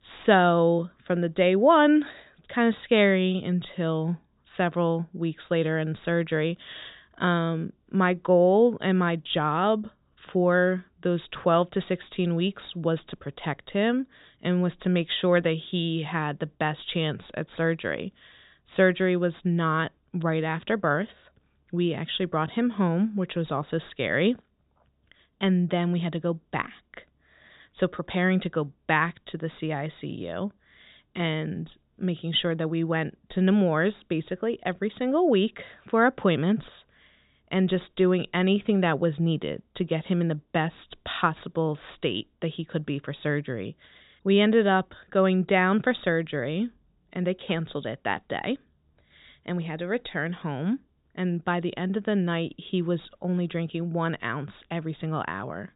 So, from the day one, kind of scary until several weeks later in surgery. Um, my goal and my job for those 12 to 16 weeks was to protect him and was to make sure that he had the best chance at surgery. Surgery was not right after birth. We actually brought him home, which was also scary. And then we had to go back. So, preparing to go back to the CICU and making sure that we went to Nemours basically every single week for appointments and just doing anything that was needed to get him in the best possible state that he could be for surgery. We ended up going down for surgery and they canceled it that day, and we had to return home and by the end of the night he was only drinking one ounce every single hour